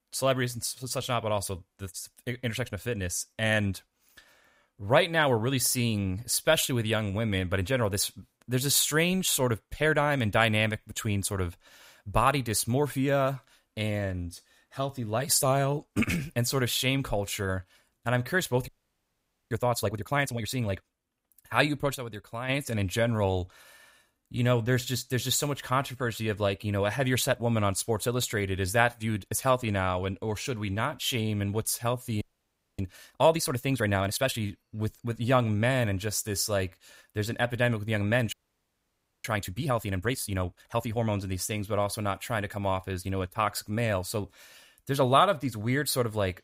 celebrities and such not, but also the, the intersection of fitness and. Right now we're really seeing, especially with young women, but in general, this there's a strange sort of paradigm and dynamic between sort of body dysmorphia and healthy lifestyle and sort of shame culture. And I'm curious both your thoughts like with your clients and what you're seeing, like how you approach that with your clients and in general, you know, there's just there's just so much controversy of like, you know, a heavier set woman on Sports Illustrated, is that viewed as healthy now and or should we not shame and what's healthy and all these sort of things right now, and especially with, with young men and just this, like, there's an epidemic with young men trying to be healthy and embrace, you know, healthy hormones and these things, but also not trying to come off as, you know, a toxic male. So there's a lot of these weird sort of, like,